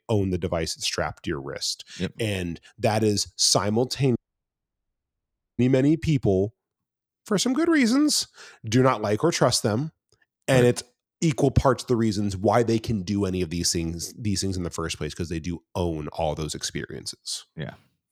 own the device strapped to your wrist, yep. and that is simultaneously many many people for some good reasons do not like or trust them and right. it's equal parts the reasons why they can do any of these things these things in the first place cuz they do own all those experiences yeah